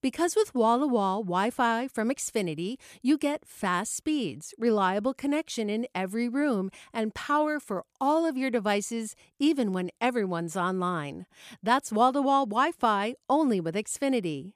Because with wall to wall Wi Fi from Xfinity, you get fast speeds, reliable connection in every room, and power for all of your devices, even when everyone's online. That's wall to wall Wi Fi only with Xfinity.